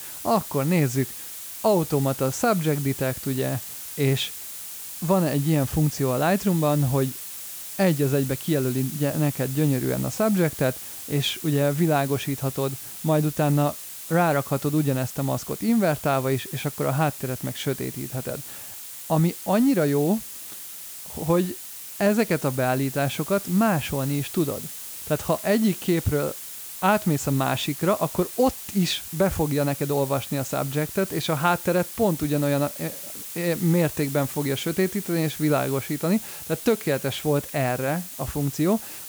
akkor nézzük, automata subject detect, ugye, és... Van egy ilyen funkció a lightroom hogy egy az egybe kijelöli neked gyönyörűen a subjectet, és ugye világosíthatod, majd utána rárakhatod ugyanezt a maszkot invertálva is, és akkor a hátteret meg sötétítheted. Ami annyira jó, hogy ezeket a beállításokat másolni is tudod. Tehát ha egyik képről átmész a másikra, akkor ott is befogja neked olvasni a subjectet, és a hátteret pont ugyanolyan mértékben fogja sötétíteni és világosítani. Tehát tökéletes volt erre a funkció,